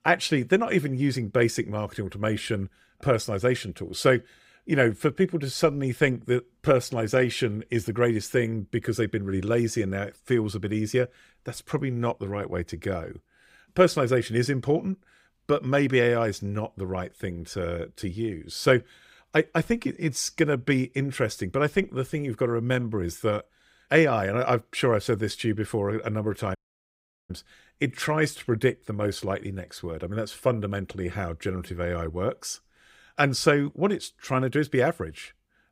actually they're not even using basic marketing automation personalization tools so you know for people to suddenly think that personalization is the greatest thing because they've been really lazy and now it feels a bit easier that's probably not the right way to go personalization is important but maybe ai is not the right thing to, to use so I think it's going to be interesting, but I think the thing you've got to remember is that AI, and I'm sure I've said this to you before a number of times, it tries to predict the most likely next word. I mean, that's fundamentally how generative AI works. And so, what it's trying to do is be average.